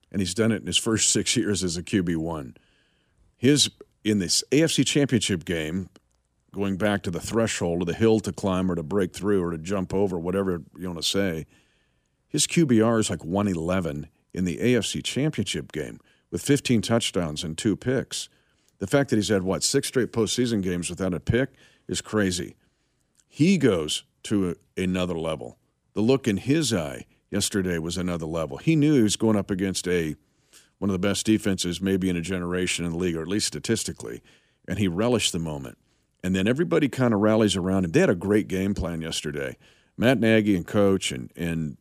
and he's done it in his first six years as a QB one. His in this AFC Championship game, going back to the threshold of the hill to climb or to break through or to jump over, whatever you want to say, his QBR is like one eleven in the AFC Championship game with fifteen touchdowns and two picks. The fact that he's had what six straight postseason games without a pick is crazy. He goes to a, another level. The look in his eye yesterday was another level. He knew he was going up against a one of the best defenses, maybe in a generation in the league, or at least statistically. And he relished the moment. And then everybody kind of rallies around him. They had a great game plan yesterday. Matt Nagy and Coach and, and